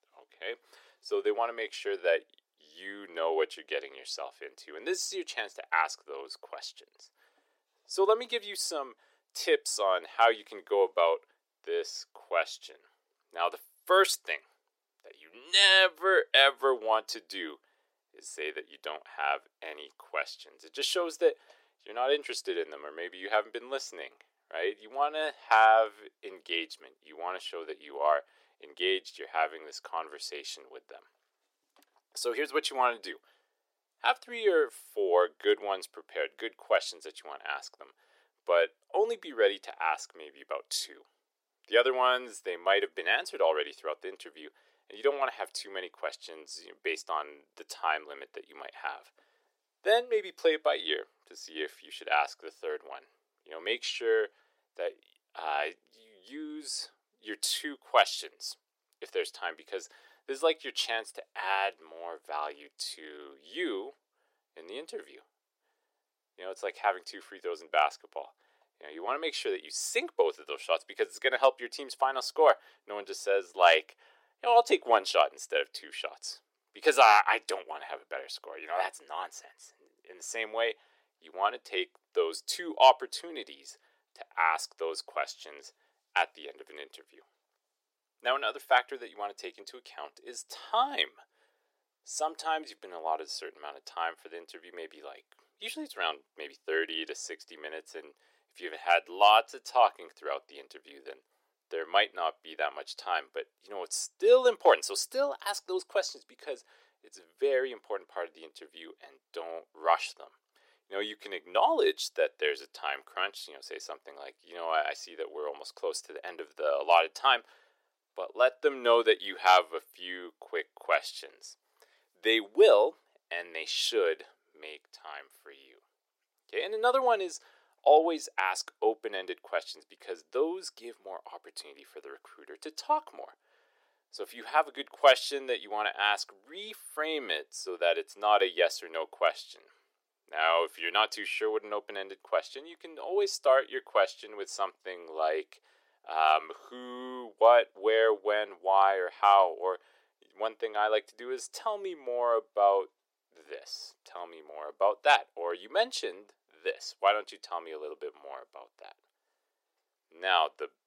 okay so they want to make sure that you know what you're getting yourself into and this is your chance to ask those questions so let me give you some Tips on how you can go about this question. Now, the first thing that you never ever want to do is say that you don't have any questions. It just shows that you're not interested in them or maybe you haven't been listening, right? You want to have engagement. You want to show that you are engaged. You're having this conversation with them. So, here's what you want to do have three or four good ones prepared, good questions that you want to ask them. But only be ready to ask maybe about two. The other ones they might have been answered already throughout the interview, and you don't want to have too many questions you know, based on the time limit that you might have. Then maybe play it by ear to see if you should ask the third one. You know, make sure that uh, you use your two questions if there's time, because this is like your chance to add more value to you in the interview. You know, it's like having two free throws in basketball. You know, you want to make sure that you sink both of those shots because it's going to help your team's final score. No one just says, like, you know, I'll take one shot instead of two shots because I don't want to have a better score. You know, that's nonsense. In the same way, you want to take those two opportunities to ask those questions at the end of an interview. Now, another factor that you want to take into account is time. Sometimes you've been allotted a certain amount of time for the interview, maybe like, usually it's around maybe 30 to 60 minutes. And if you've had lots of talking throughout the interview, then there might not be that much time, but you know, it's still important. So, still ask those questions because it's a very important part of the interview and don't rush them. You know, you can acknowledge that there's a time crunch, you know, say something like, you know, I see that we're almost close to the end of the allotted time, but let them know that you have a few quick questions. They will, and they should make time for you. Okay, And another one is always ask open-ended questions because those give more opportunity for the recruiter to talk more. So if you have a good question that you want to ask, reframe it so that it's not a yes or no question. Now, if you're not too sure what an open-ended question, you can always start your question with something like um, who, what, where, when, why, or how or, one thing I like to do is tell me more about this. Tell me more about that. Or you mentioned this. Why don't you tell me a little bit more about that? Now, the